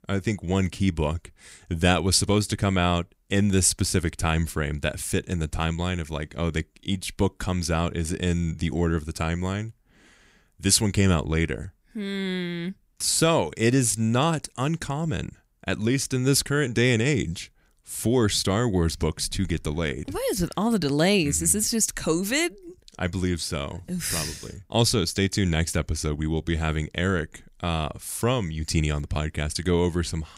i think one key book that was supposed to come out in this specific time frame that fit in the timeline of like oh they, each book comes out is in the order of the timeline this one came out later hmm. so it is not uncommon at least in this current day and age for star wars books to get delayed why is it all the delays mm-hmm. is this just covid I believe so. Probably. also, stay tuned next episode. We will be having Eric uh, from Utini on the podcast to go over some